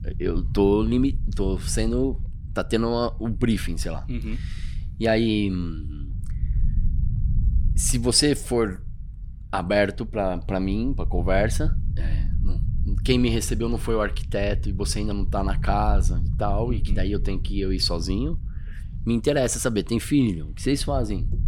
eu tô, limi- tô sendo tá tendo o um briefing sei lá uhum. E aí se você for aberto para mim para conversa é. quem me recebeu não foi o arquiteto e você ainda não tá na casa e tal uhum. e que daí eu tenho que ir, eu ir sozinho me interessa saber tem filho o que vocês fazem?